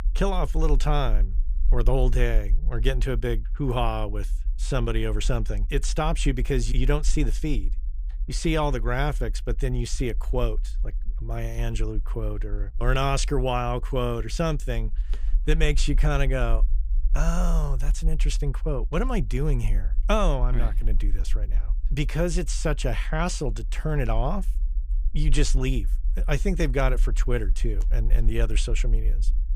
kill off a little time. Or the whole day, or get into a big hoo ha with somebody over something. It stops you because you don't see the feed. You see all the graphics, but then you see a quote, like a Maya Angelou quote or, or an Oscar Wilde quote or something that makes you kind of go, Oh, that's an interesting quote. What am I doing here? Oh, I'm right. not going to do this right now. Because it's such a hassle to turn it off, you just leave. I think they've got it for Twitter too and, and the other social medias.